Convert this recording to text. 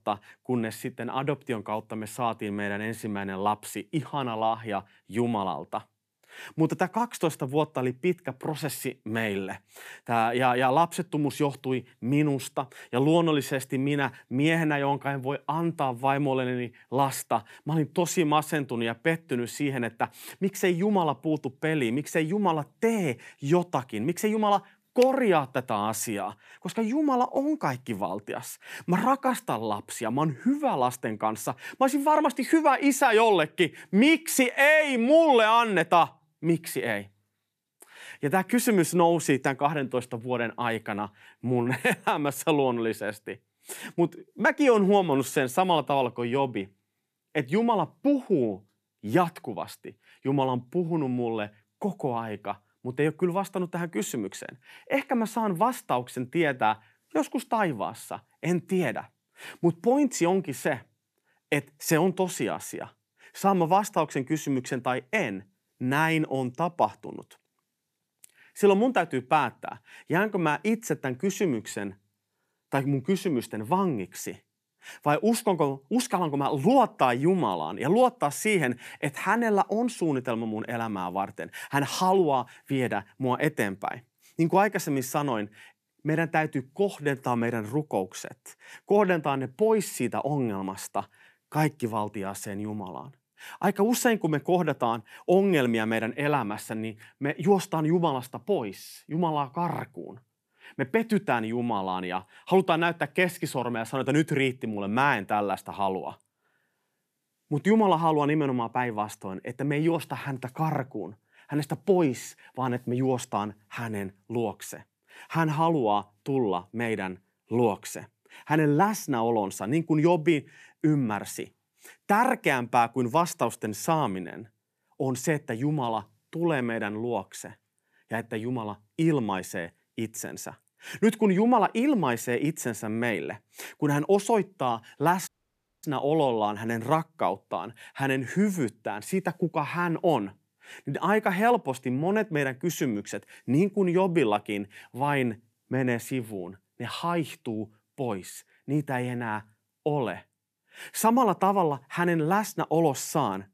kunnes sitten adoption kautta me saatiin meidän ensimmäinen lapsi, ihana lahja Jumalalta. Mutta tämä 12 vuotta oli pitkä prosessi meille. Tää, ja, ja lapsettumus johtui minusta. Ja luonnollisesti minä miehenä, jonka en voi antaa vaimolleni lasta, mä olin tosi masentunut ja pettynyt siihen, että miksei Jumala puutu peliin, miksei Jumala tee jotakin, miksei Jumala korjaa tätä asiaa. Koska Jumala on kaikki valtias. Mä rakastan lapsia, mä oon hyvä lasten kanssa. Mä olisin varmasti hyvä isä jollekin. Miksi ei mulle anneta? Miksi ei? Ja tämä kysymys nousi tämän 12 vuoden aikana mun elämässä luonnollisesti. Mutta mäkin olen huomannut sen samalla tavalla kuin Jobi, että Jumala puhuu jatkuvasti. Jumala on puhunut mulle koko aika, mutta ei ole kyllä vastannut tähän kysymykseen. Ehkä mä saan vastauksen tietää joskus taivaassa, en tiedä. Mutta pointsi onkin se, että se on tosiasia. Saan mä vastauksen kysymyksen tai en, näin on tapahtunut. Silloin mun täytyy päättää, jäänkö mä itse tämän kysymyksen tai mun kysymysten vangiksi vai uskonko, uskallanko mä luottaa Jumalaan ja luottaa siihen, että hänellä on suunnitelma mun elämää varten. Hän haluaa viedä mua eteenpäin. Niin kuin aikaisemmin sanoin, meidän täytyy kohdentaa meidän rukoukset, kohdentaa ne pois siitä ongelmasta kaikki valtia sen Jumalaan. Aika usein, kun me kohdataan ongelmia meidän elämässä, niin me juostaan Jumalasta pois, Jumalaa karkuun. Me petytään Jumalaan ja halutaan näyttää keskisormeja ja sanoa, että nyt riitti mulle, mä en tällaista halua. Mutta Jumala haluaa nimenomaan päinvastoin, että me ei juosta häntä karkuun, hänestä pois, vaan että me juostaan hänen luokse. Hän haluaa tulla meidän luokse. Hänen läsnäolonsa, niin kuin Jobi ymmärsi, Tärkeämpää kuin vastausten saaminen on se, että Jumala tulee meidän luokse ja että Jumala ilmaisee itsensä. Nyt kun Jumala ilmaisee itsensä meille, kun hän osoittaa läsnäolollaan hänen rakkauttaan, hänen hyvyttään, siitä kuka hän on, niin aika helposti monet meidän kysymykset, niin kuin Jobillakin, vain menee sivuun. Ne haihtuu pois. Niitä ei enää ole. Samalla tavalla hänen läsnäolossaan